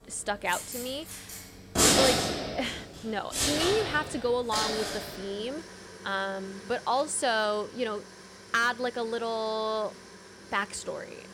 stuck out to me like no to me you have to go along with the theme um, but also you know add like a little backstory